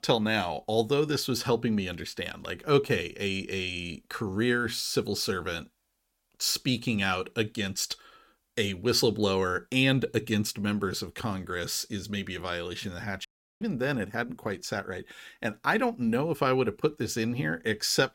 till now, although this was helping me understand, like, okay, a a career civil servant speaking out against a whistleblower and against members of Congress is maybe a violation of the Hatch Even then it hadn't quite sat right. And I don't know if I would have put this in here